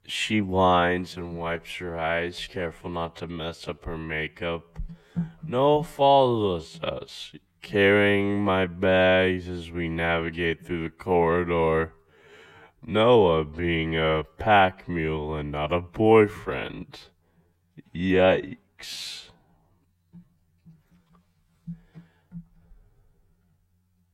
she whines and wipes her eyes careful not to mess up her makeup noah follows us carrying my bags as we navigate through the corridor noah being a pack mule and not a boyfriend yikes.